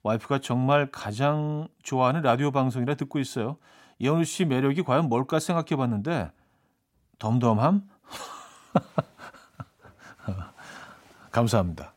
와이프가 정말 가장 좋아하는 라디오 방송이라 듣고 있어요. 이영우 씨 매력이 과연 뭘까 생각해 봤는데, 덤덤함? 감사합니다.